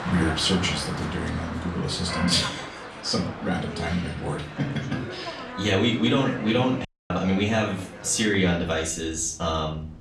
weird searches that they're doing on the Google Assistant some random time when they're bored. yeah, we we don't we don't have I mean we have Siri on devices um,